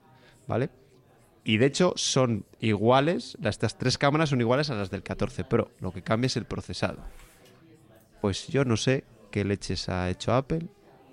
vale. Y de hecho son iguales, estas tres cámaras son iguales a las del 14 Pro, lo que cambia es el procesado. Pues yo no sé qué leches ha hecho Apple,